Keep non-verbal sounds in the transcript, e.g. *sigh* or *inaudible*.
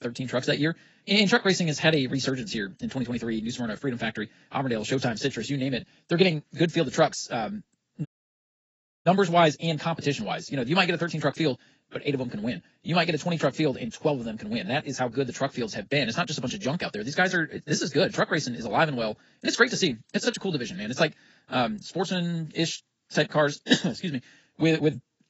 13 trucks that year and truck racing has had a resurgence here in 2023 new smyrna freedom factory armadale showtime citrus you name it they're getting good field of trucks um, numbers wise and competition wise you know you might get a 13 truck field but eight of them can win You might get a twenty truck field, and twelve of them can win. That is how good the truck fields have been. It's not just a bunch of junk out there. These guys are. This is good. Truck racing is alive and well, and it's great to see. It's such a cool division, man. It's like um, sportsman ish type cars. *coughs* Excuse me, with with